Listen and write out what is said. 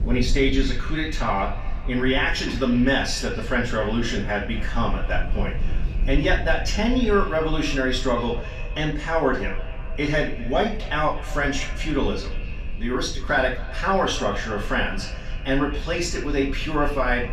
when he stages a coup d'état in reaction to the mess that the French Revolution had become at that point. And yet, that ten-year revolutionary struggle empowered him. It had wiped out French feudalism. The aristocratic power structure of France and replaced it with a purified